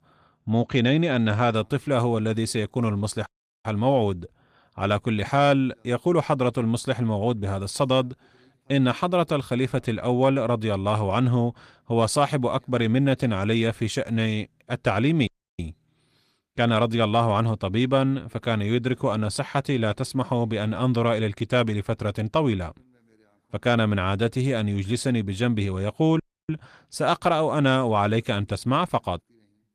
موقنين أن هذا الطفل هو الذي سيكون المصلح الموعود، على كل حال يقول حضرة المصلح الموعود بهذا الصدد: إن حضرة الخليفة الأول رضي الله عنه هو صاحب أكبر منة علي في شأن التعليمي، كان رضي الله عنه طبيبا فكان يدرك أن صحتي لا تسمح بأن أنظر إلى الكتاب لفترة طويلة، فكان من عادته أن يجلسني بجنبه ويقول: سأقرأ أنا وعليك أن تسمع فقط.